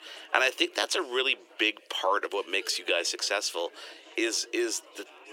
And I think that's a really big part of what makes you guys successful. Is is the